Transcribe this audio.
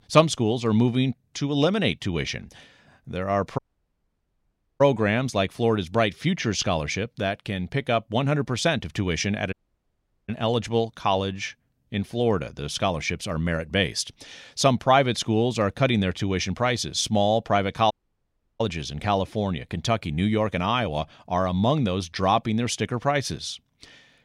some schools are moving to eliminate tuition. There are programs like Florida's Bright Futures Scholarship that can pick up 100% of tuition at an eligible college in Florida. The scholarships are merit based. Some private schools are cutting their tuition prices. Small private colleges in California, Kentucky, New York, and Iowa are among those dropping their sticker prices.